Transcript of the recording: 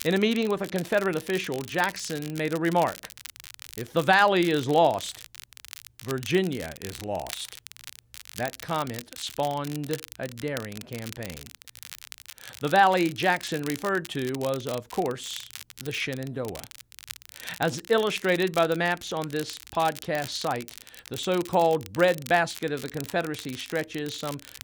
in a meeting with a Confederate official, Jackson made a remark: If the Valley is lost, Virginia is lost. That comment spawned a daring campaign. The valley Jackson referred to was, of course, the Shenandoah. As illustrated by the maps on this podcast site, the so called breadbasket of the Confederacy stretches some